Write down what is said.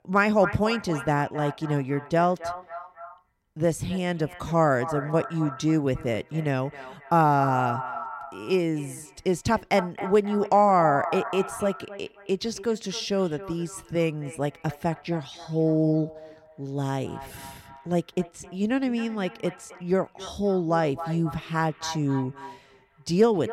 my whole point is that like you know you're dealt this hand of cards and what you do with it you know uh is is tough and when you are it, it's like it, it just goes to show that these things like affect your whole life like it's you know what i mean like it's your whole life you've had to deal